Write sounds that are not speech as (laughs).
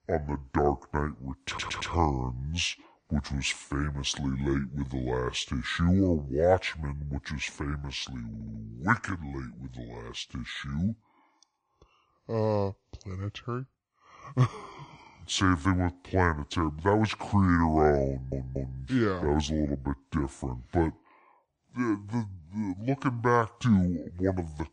on The Dark Knight Returns, which was famously late with the last issue, or Watchmen, which was famously wicked late with the last issue. Uh, Planetary. (laughs) (laughs) Same thing with Planetary, but that was creator-owned. Yeah, that was a little bit different. But the, the the looking back to one of the